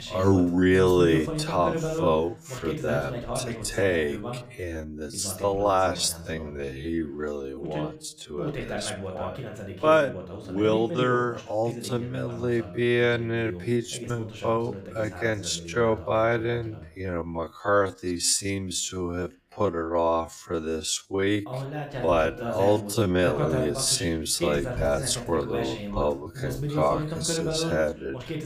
a really tough vote for them to take, and it's the last thing that he really wants to at this point. But will there ultimately be an impeachment vote against Joe Biden? You know, McCarthy seems to have put it off for this week, but ultimately, it seems like that's where the Republican caucus is headed.